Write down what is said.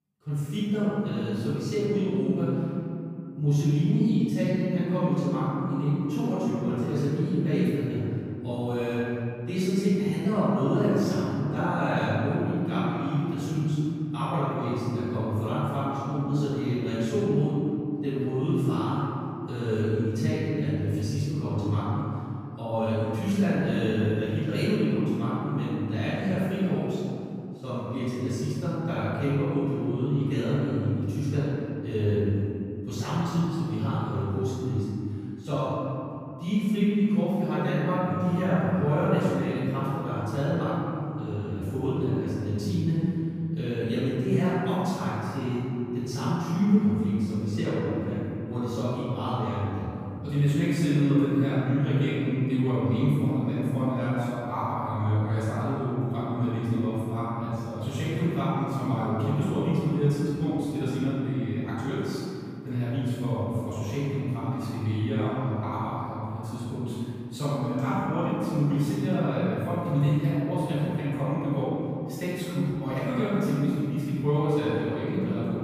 konflikter, som vi ser ude i Europa, Mussolini i Italien, han kom jo til magten i 1922, altså lige bagefter her, og øh, det sådan set handler om noget af det samme. Der er nogen i den gamle elite, der synes, arbejderbevægelsen er kommet for langt frem i skoene, så det er en reaktion mod den røde far øh, i Italien, at fascismen kommer til magten, og øh, i Tyskland øh, er Hitler endnu ikke kommet til magten, men der er de her frikorps, som bliver til nazister, der kæmper mod de røde i gaderne i, i Tyskland, øh, på samme tid som vi har øh, postkrisen. Så de frivillige korps, vi har i Danmark, og de her højre nationale kræfter, der har taget magten, øh, eller fået den af Christian den 10., øh, jamen det er optræk til den samme type konflikt, som vi ser rundt omkring, hvor det så gik meget værre end i Danmark. Og de nationalsindede og den her nye regering, det var jo den ene front, og den anden front er så arbejderne. Og jeg startede jo programmet med at læse noget op fra altså Socialdemokraten, som var jo en kæmpe stor avis på det her tidspunkt, det der senere blev aktuelt den her vis for, for, socialdemokratiske vælgere og arbejdere på det her tidspunkt, som ret hurtigt mobiliserer folk med den her overskrift omkring at kongen begår statskup. Og jeg kan jo ikke lade være med at tænke, hvis vi lige skal prøve at tage de royale briller på.